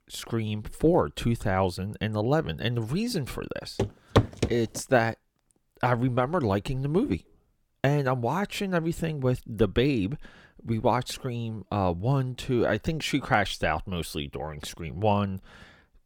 scream four 2011 and the reason for this it's that i remember liking the movie and i'm watching everything with the babe we watched scream uh, one two i think she crashed out mostly during scream one